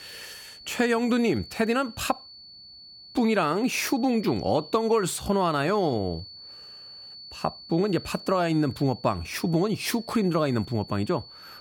최영두님, 테디는 팝뿡이랑 휴붕 중 어떤 걸 선호하나요? 팥붕은 이제 팥 들어가 있는 붕어빵, 슈붕은 슈크림 들어가 있는 붕어빵이죠.